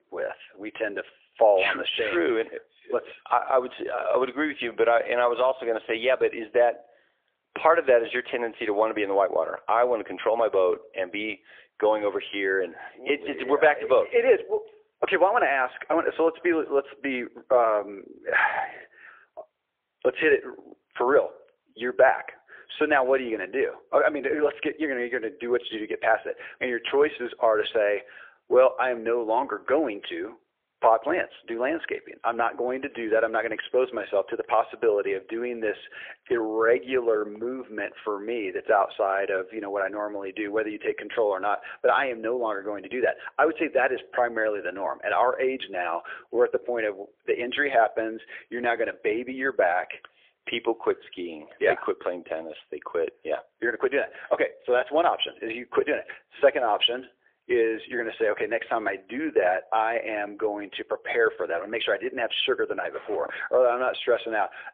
with, we tend to fall true, on the shame. True, And Let's. I, I would. Say, I would agree with you, but I and I was also going to say, yeah, but is that part of that? Is your tendency to want to be in the white water. I want to control my boat and be going over here, and it's. it's yeah. We're back to both. It, it is. Well, okay. Well, I want to ask. I want. So let's be. Let's be. Um, let's hit it for real. You're back. So now what are you going to do? I mean let's get you're going you're going to do what you do to get past it. And your choices are to say, "Well, I am no longer going to pot plants. Do landscaping. I'm not going to do that. I'm not going to expose myself to the possibility of doing this irregular movement for me that's outside of, you know, what I normally do, whether you take control or not, but I am no longer going to do that." I would say that is primarily the norm. At our age now, we're at the point of the injury happens, you're now going to baby your back people quit skiing yeah. they quit playing tennis they quit yeah you're going to quit doing that okay so that's one option is you quit doing it second option is you're going to say okay next time I do that I am going to prepare for that I'm going to make sure I didn't have sugar the night before or that I'm not stressing out